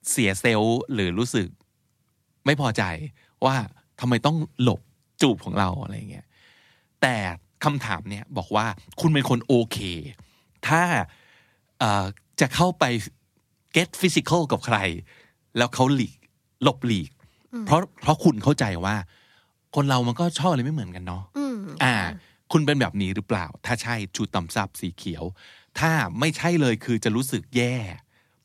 เสียเซลล์หรือรู้สึกไม่พอใจว่าทำไมต้องหลบจูบของเราอะไรอเงี้ยแต่คำถามเนี่ยบอกว่าคุณเป็นคนโอเคถ้าจะเข้าไป get physical กับใครแล้วเขาหลีกหลบหลีกเพราะเพราะคุณเข้าใจว่าคนเรามันก็ชอบอะไรไม่เหมือนกันเนาะอ่าคุณเป็นแบบนี้หรือเปล่าถ้าใช่จุดตำทราบสีเขียวถ้าไม่ใช่เลยคือจะรู้สึกแ